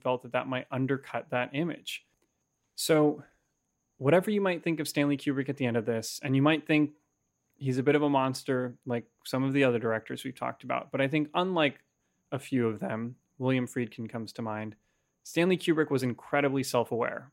felt that that might undercut that image. So, whatever you might think of Stanley Kubrick at the end of this, and you might think. He's a bit of a monster, like some of the other directors we've talked about. But I think, unlike a few of them, William Friedkin comes to mind. Stanley Kubrick was incredibly self aware